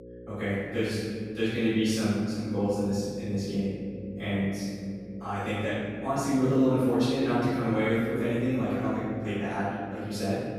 okay, there's there's going to be some some goals in this in this game, and I think that honestly we're a little unfortunate not to come away with with anything. Like I don't think we played bad, like you said,